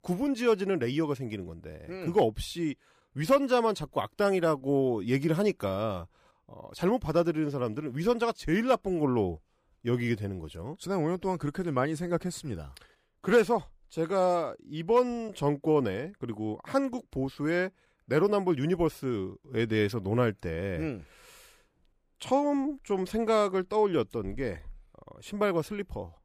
구분 지어지는 레이어가 생기는 건데, 음. 그거 없이 위선자만 자꾸 악당이라고 얘기를 하니까, 어 잘못 받아들이는 사람들은 위선자가 제일 나쁜 걸로 여기게 되는 거죠. 지난 5년 동안 그렇게들 많이 생각했습니다. 그래서, 제가 이번 정권에 그리고 한국 보수의 네로남불 유니버스에 대해서 논할 때 음. 처음 좀 생각을 떠올렸던 게어 신발과,